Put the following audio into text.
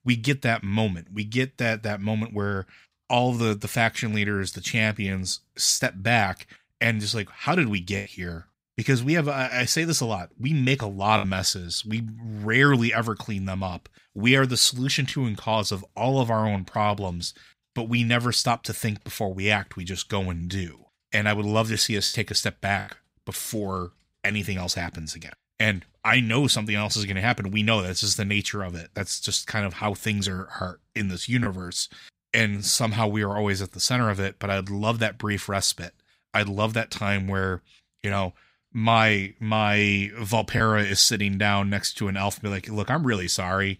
we get that moment we get that that moment where all the the faction leaders the champions step back and just like how did we get here because we have i, I say this a lot we make a lot of messes we rarely ever clean them up we are the solution to and cause of all of our own problems but we never stop to think before we act we just go and do and i would love to see us take a step back before anything else happens again and i know something else is going to happen we know that's just the nature of it that's just kind of how things are in this universe and somehow we are always at the center of it but i'd love that brief respite i'd love that time where you know my my Valpara is sitting down next to an elf and be like look i'm really sorry